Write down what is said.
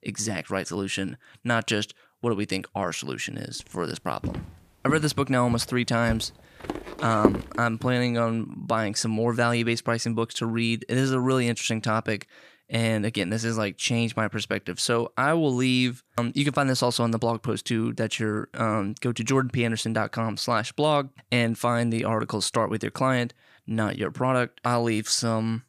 exact right solution, not just what do we think our solution is for this problem. I've read this book now almost three times. Um, I'm planning on buying some more value-based pricing books to read. It is a really interesting topic, and again, this is like changed my perspective. So I will leave. Um, you can find this also on the blog post too. That you're, um, go to JordanPAnderson.com/blog and find the articles "Start with Your Client, Not Your Product." I'll leave some,